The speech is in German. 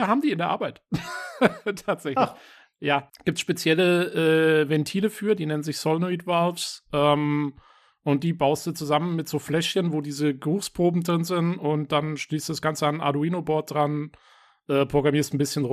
haben die in der Arbeit. Tatsächlich. Ah. Ja, gibt spezielle äh, Ventile für, die nennen sich solenoid valves ähm, Und die baust du zusammen mit so Fläschchen, wo diese Geruchsproben drin sind. Und dann schließt das Ganze an ein Arduino-Board dran, äh, programmierst ein bisschen